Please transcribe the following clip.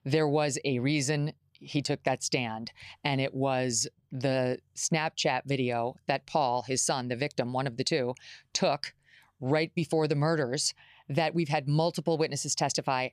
there was a reason he took that stand and it was. The Snapchat video that Paul, his son, the victim, one of the two, took right before the murders that we've had multiple witnesses testify